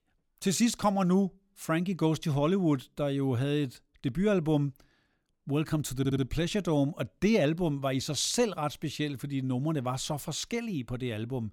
Til sidst kommer nu Frankie Goes to Hollywood, der jo havde et debutalbum, Welcome to the Pleasure Dome, og det album var i sig selv ret specielt, fordi numrene var så forskellige på det album,